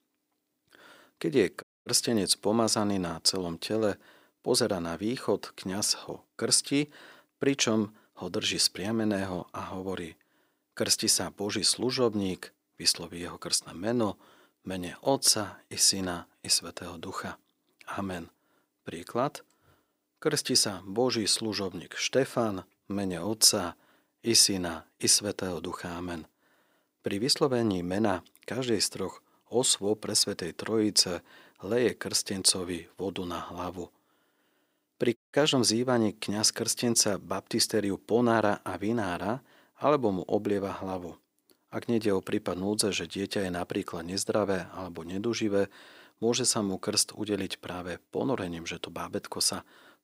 Keď je krstenec pomazaný na celom tele, Pozerá na východ, kniaz ho krsti, pričom ho drží spriameného a hovorí, krsti sa Boží služobník, vysloví jeho krstné meno, mene Otca i Syna i Svetého Ducha. Amen. Príklad. Krsti sa Boží služobník Štefán, mene Otca i Syna i Svetého Ducha. Amen. Pri vyslovení mena každej z troch osvo pre Svetej Trojice leje krstencovi vodu na hlavu. Pri každom zývaní kniaz krstenca baptistériu ponára a vinára alebo mu oblieva hlavu. Ak nejde o prípad núdze, že dieťa je napríklad nezdravé alebo neduživé, môže sa mu krst udeliť práve ponorením, že to bábetko sa